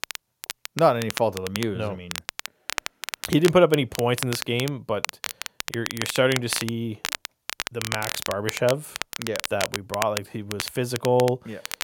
Not any fault of the muse no. I mean, he didn't put up any points in this game, but you're you're starting to see the Max Barbashev Yeah. that we brought. Like he was physical. Yeah.